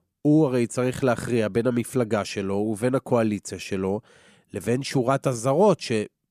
הוא הרי צריך להכריע בין המפלגה שלו ובין הקואליציה שלו, לבין שורת אזהרות